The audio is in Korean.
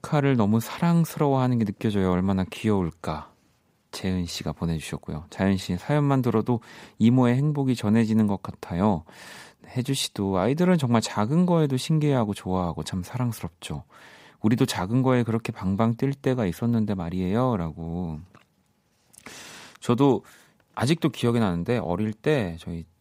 너무 사랑스러워하는 게 느껴져요. 얼마나 귀여울까? 재은 씨가 보내주셨고요. 자연 씨 사연만 들어도 이모의 행복이 전해지는 것 같아요. 해주 씨도 아이들은 정말 작은 거에도 신기하고 해 좋아하고 참 사랑스럽죠. 우리도 작은 거에 그렇게 방방 뛸 때가 있었는데 말이에요.라고 저도 아직도 기억이 나는데 어릴 때 저희